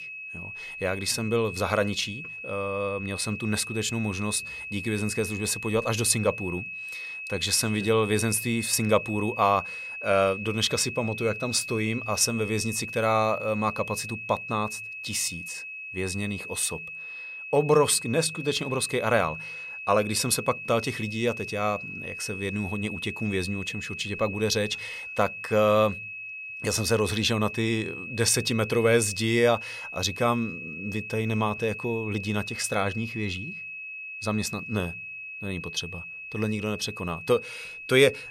Jo. Já, když jsem byl v zahraničí, měl jsem tu neskutečnou možnost díky vězenské službě se podívat až do Singapuru. Takže jsem viděl vězenství v Singapuru a e, do dneška si pamatuju, jak tam stojím a jsem ve věznici, která e, má kapacitu 15 tisíc vězněných osob. Obrovský, neskutečně obrovský areál. Ale když jsem se pak ptal těch lidí a teď já, jak se v hodně utěkům vězňů, o čemž určitě pak bude řeč, tak e, já jsem se rozhlížel na ty desetimetrové zdi a, a říkám, vy tady nemáte jako lidi na těch strážních věžích? Za Zaměstnan... ne. To není potřeba. Tohle nikdo nepřekoná. To, to, je,